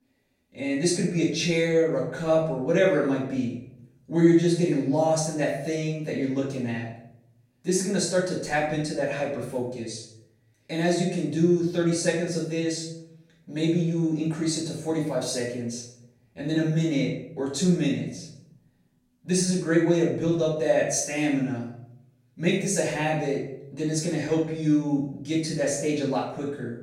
And this could be a chair or a cup or whatever it might be, where you're just getting lost in that thing that you're looking at. This is going to start to tap into that hyper focus. And as you can do 30 seconds of this, maybe you increase it to 45 seconds and then a minute or two minutes. This is a great way to build up that stamina. Make this a habit, then it's gonna help you get to that stage a lot quicker.